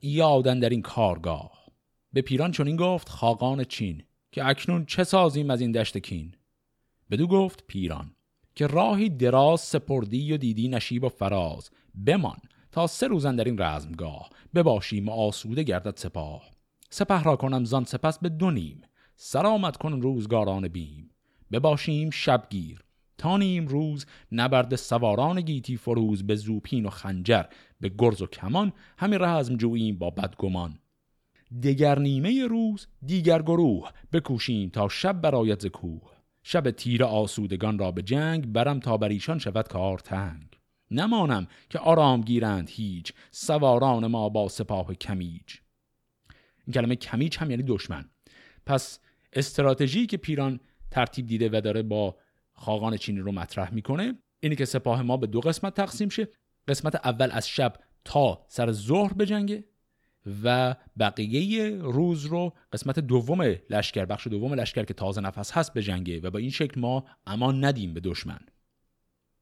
یادن در این کارگاه به پیران چون این گفت خاقان چین که اکنون چه سازیم از این دشت کین بدو گفت پیران که راهی دراز سپردی و دیدی نشیب و فراز بمان تا سه روزن در این رزمگاه بباشیم و آسوده گردد سپاه سپه را کنم زان سپس به نیم سلامت کن روزگاران بیم بباشیم شبگیر تا نیم روز نبرد سواران گیتی فروز به زوپین و خنجر به گرز و کمان همی رزم جوییم با بدگمان دگر نیمه ی روز دیگر گروه بکوشیم تا شب برایت کوه شب تیر آسودگان را به جنگ برم تا بر ایشان شود کار تنگ نمانم که آرام گیرند هیچ سواران ما با سپاه کمیج این کلمه کمیج هم یعنی دشمن پس استراتژی که پیران ترتیب دیده و داره با خاقان چینی رو مطرح میکنه اینه که سپاه ما به دو قسمت تقسیم شه قسمت اول از شب تا سر ظهر بجنگه و بقیه روز رو قسمت دوم لشکر بخش دوم لشکر که تازه نفس هست به جنگه و با این شکل ما امان ندیم به دشمن